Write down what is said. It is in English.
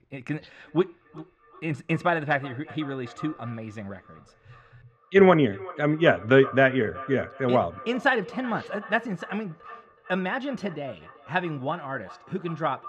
It, with, in, in spite of the fact that he released two amazing records. In one year, um, I mean, yeah, the that year, yeah, in, wild. Inside of ten months, that's insane. I mean, imagine today having one artist who can drop